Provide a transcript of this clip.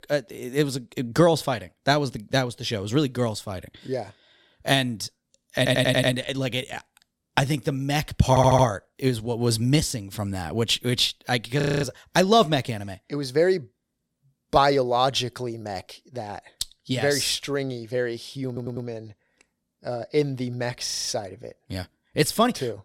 a it was a, a girls fighting. That was the. That was the show. It was really girls fighting. Yeah. And, and it, like it, I think the mech part is what was missing from that. Which, which I because I love mech anime. It was very biologically mech that. Yes. very stringy very human uh in the mech side of it yeah it's funny too